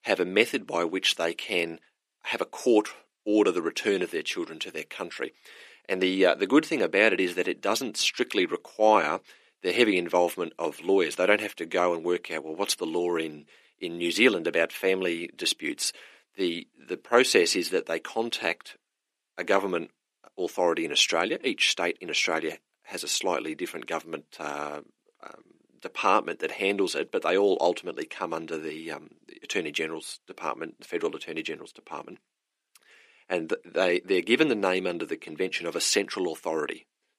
have a method by which they can have a court order the return of their children to their country. And the, uh, the good thing about it is that it doesn't strictly require the heavy involvement of lawyers. They don't have to go and work out, well, what's the law in, in New Zealand about family disputes? The, the process is that they contact a government authority in Australia. Each state in Australia has a slightly different government uh, um, department that handles it, but they all ultimately come under the, um, the Attorney General's Department, the Federal Attorney General's Department. And they, they're given the name under the convention of a central authority.